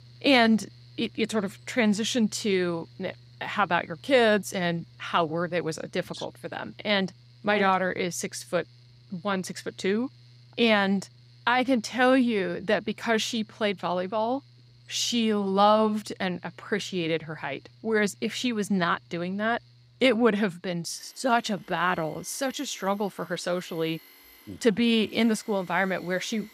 and it, it sort of transitioned to you know, how about your kids and how were they it was uh, difficult for them and my yeah. daughter is six foot one six foot two and i can tell you that because she played volleyball she loved and appreciated her height whereas if she was not doing that it would have been such a battle such a struggle for her socially to be in the school environment where she